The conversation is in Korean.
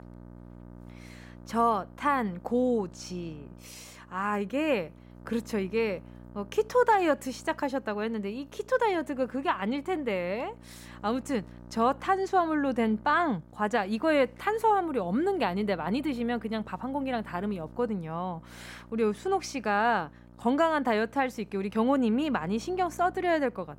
저, 탄, 고, 지. 아, 이게, 그렇죠. 이게, 어, 키토 다이어트 시작하셨다고 했는데 이 키토 다이어트가 그게 아닐 텐데 아무튼 저 탄수화물로 된 빵, 과자 이거에 탄수화물이 없는 게 아닌데 많이 드시면 그냥 밥한 공기랑 다름이 없거든요. 우리 순옥 씨가 건강한 다이어트 할수 있게 우리 경호님이 많이 신경 써드려야 될것